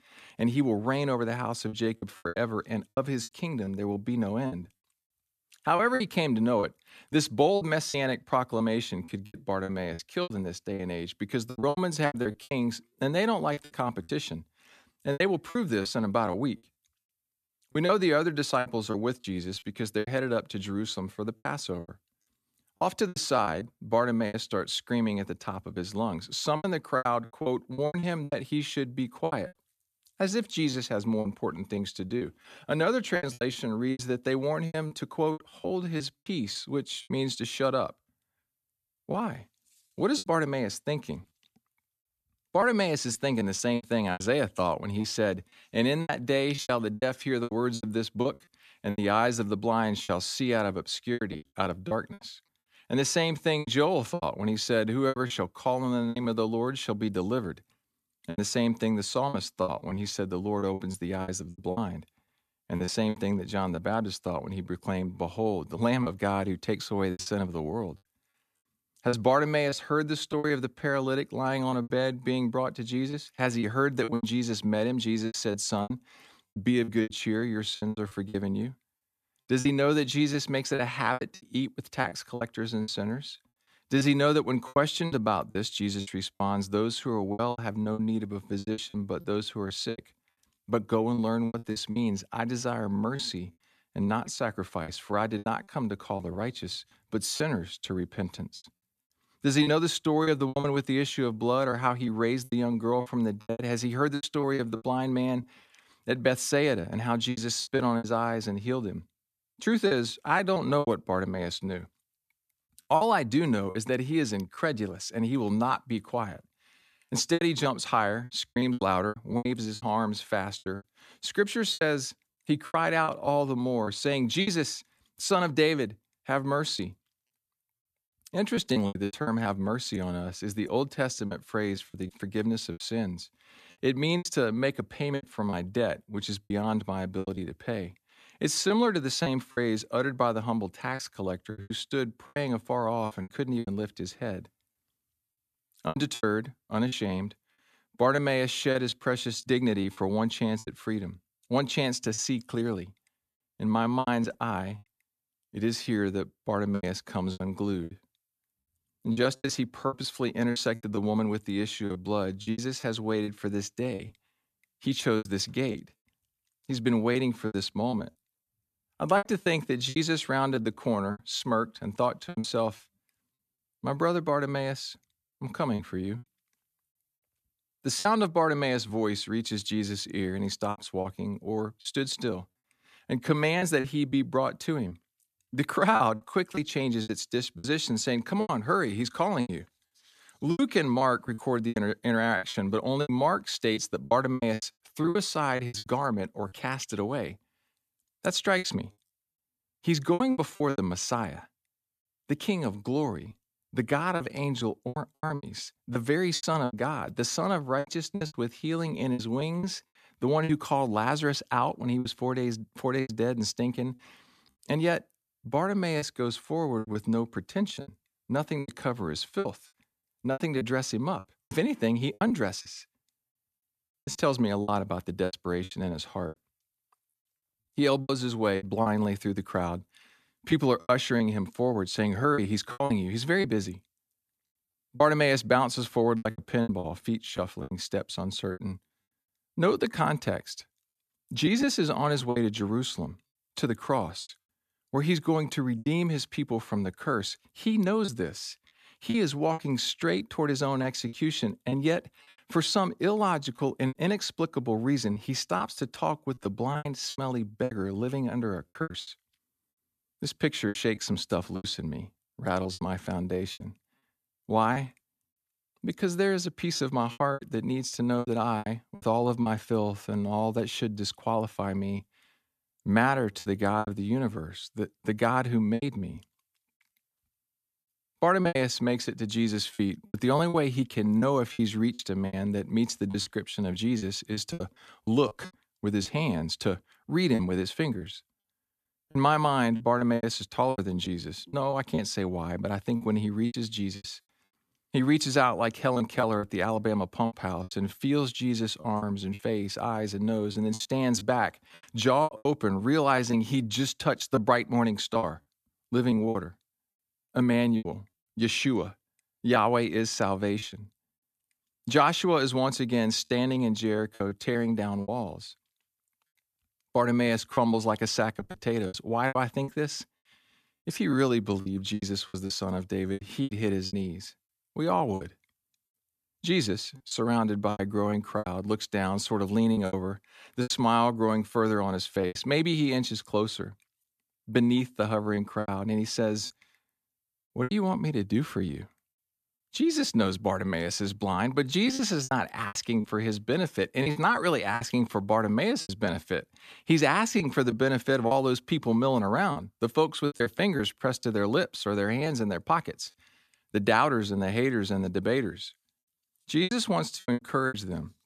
and he will reign over the house of Jacob forever, and of his kingdom there will be no end. However, he came to know it. This bold messianic proclamation could get Bartimaeus killed in this day and age, because the Romans have their kings, and they don't like the competition, and they will prove this in about a week. We know the other disciples are with Jesus because they're headed up to Jerusalem for the Passover. Off to the side, Bartimaeus starts screaming at the top of his lungs. Some in the crowd, quote, warn him that he should be quiet, as if Jesus has more important things to do. Another translation reads that they warn him to, quote, hold his peace, which means to shut up. Why? What is Bartimaeus thinking? Bartimaeus is thinking the same thing Isaiah thought when he said, And in that day shall the deaf hear the words of this book, and the eyes of the blind shall see out of obscurity, out of darkness. And the same thing Joel thought when he said, Whoever shall call on the name of the Lord shall be delivered. And the same thing the psalmist thought when he said, The Lord opens the eyes of the blind. And the same thing that John the Baptist thought when he proclaimed, Behold, the Lamb of God who takes away the sin of the world. Has Bartimaeus heard the story of the paralytic lying on a bed being brought to Jesus? Has he heard that when Jesus met him, Jesus said, Son, be of good cheer, your sins are forgiven you? Does he know that Jesus makes it a habit to eat with tax collectors and sinners? Does he know that when questioned about this, Jesus responds, Those who are well have no need of a physician, but those who are sick? But go and learn what this means. I desire mercy and not sacrifice, for I did not come to call the righteous, but sinners to repentance. Does he know the story of the woman with the issue of blood or how he raised the young girl from the dead? Has he heard the story of the blind man at Bethsaida and how Jesus spit on his eyes and healed him? Truth is, I don't know what Bartimaeus knew. All I do know is that he is incredulous and he will not be quiet. Instead, he jumps higher, screams louder, waves his arms faster. Scripture says he cried out all the more, saying, Jesus, son of David, have mercy. Interestingly, the term have mercy on us is the Old Testament phrase for the forgiveness of sins. It means to make a payment for my debt, which is beyond my ability to pay. It's similar to the same phrase uttered by the humble tax collector who stood praying afar off and couldn't even lift his head. Undeterred, unashamed, Bartimaeus shed his precious dignity for one chance at freedom, one chance to see clearly. In my mind's eye, it is here that Bartimaeus comes unglued. And just as he purposefully intersected the woman with the issue of blood, Jesus has waited for this day. He chose this gate. He's been waiting for this moment. I'd like to think that Jesus rounded the corner, smirked, and thought to himself, My brother Bartimaeus, I'm coming for you. The sound of Bartimaeus' voice reaches Jesus' ear, and he stops walking or stood still and commands that he be brought to him. The crowd quickly changes its disposition, saying, Come on, hurry, he's calling you. Luke and Mark record the inter- interaction, but only Mark states that Bartimaeus threw aside his garment or cast it away. That strikes me. He's going before the Messiah, the king of glory, the god of angel or armies, the very son of God, the son of righteousness with healing in his wings, the one who called Lazarus out when he was four days, four days dead and stinking, and yet Bartimaeus goes forward with no pretension, nothing to cover his filth, nothing to dress him up. If anything, he undresses. This tells me a lot about the desperation in his heart. He elbows his way blindly through the crowd. People are ushering him forward, saying, Hurry, he's calling you, he's very busy. Bartimaeus bounces forward like a pinball, feet shuffling, steps uncertain. Note the context Jesus is on his way to Jerusalem, to the cross. Where he's going to redeem his people from the curse, he knows this. He is walking straight toward his own execution, and yet, for some illogical and inexplicable reason, he stops to talk with the blind, smelly beggar living under a curse. This picture shakes some stuff loose in me, rattles my foundation. Why? Because there is a piece of my heart that needs to know that I, with all of my filth and all that should disqualify me, Matter to the God of the universe, the the God who made me, Bartimaeus makes it to Jesus' feet, but the only way he can know if he's reached a man that meets the description of Jesus is to look with his hands, to read him with his fingers. In my mind, Bartimaeus is taller than Jesus. no, I can't say why, but I think when he reaches Jesus. He reaches out like Helen Keller at the Alabama pump house and feels Jesus' arms and face, eyes and nose, and then stands back, jaw open, realizing he'd just touched the bright morning star, living water, Emmanuel, Yeshua, Yahweh is salvation. Joshua is once again standing in Jericho, tearing down walls. Bartimaeus crumbles like a sack of potatoes. Why do I think this? If he really believed Jesus was the son of David, he'd hit his knees. We all would. Jesus, surrounded by a growing crowd, looks down, sort of leaning over, the smile growing further on his face. Maybe he inches closer beneath the hovering crowd and he says, What do you want me to do for you? Jesus knows Bartimaeus is blind, but Jesus is not asking for his benefit. And he's not really asking for Bartimaeus' benefit. He's asking for the benefit of all those people milling around, the folks with their fingers pressed to their lips or their hands in their pockets. The doubters and the haters and the debaters. Jesus wants to encourage them,